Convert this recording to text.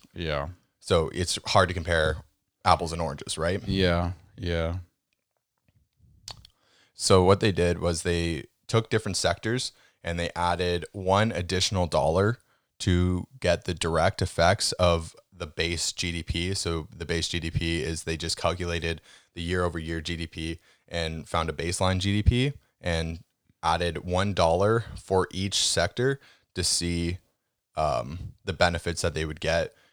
yeah so it's hard to compare apples and oranges right yeah yeah so what they did was they took different sectors and they added one additional dollar to get the direct effects of the base GDP. So the base GDP is they just calculated the year over year GDP and found a baseline GDP and added one dollar for each sector to see um, the benefits that they would get